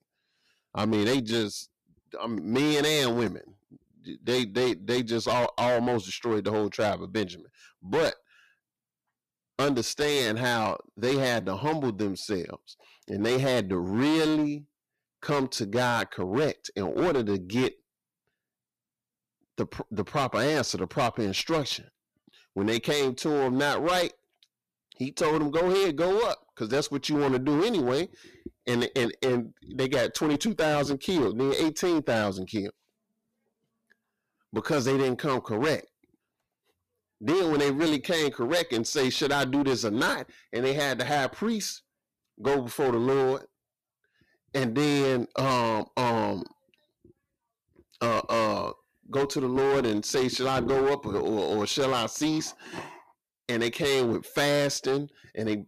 I mean, they just I mean, men and women. They, they, they just all, almost destroyed the whole tribe of Benjamin. But understand how they had to humble themselves and they had to really come to God correct in order to get the the proper answer, the proper instruction. When they came to him not right, he told them, "Go ahead, go up, because that's what you want to do anyway." And and and they got twenty two thousand killed, then eighteen thousand killed because they didn't come correct. Then when they really came correct and say, "Should I do this or not?" and they had the high priest go before the Lord, and then um um uh uh. Go to the Lord and say, "Shall I go up, or, or, or shall I cease?" And they came with fasting, and they